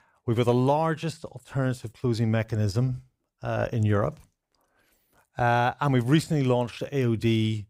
We've got the largest alternative closing mechanism uh, in Europe. Uh, and we've recently launched AOD